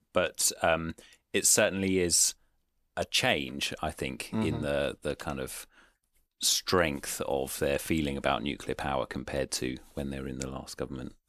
but um, it certainly is a change, I think, mm-hmm. in the the kind of. Strength of their feeling about nuclear power compared to when they're in the last government,